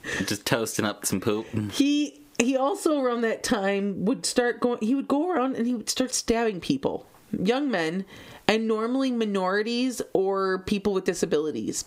Just toasting up some poop. He he also around that time would start going. He would go around and he would start stabbing people, young men, and normally minorities or people with disabilities,